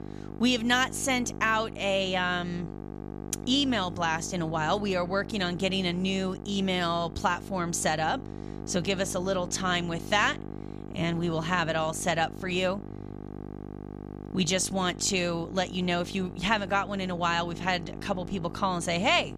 we have not sent out a um, Email blast in a while. We are working on getting a new email platform set up, so give us a little time with that, and we will have it all set up for you. We just want to let you know if you haven't got one in a while. We've had a couple people call and say, "Hey,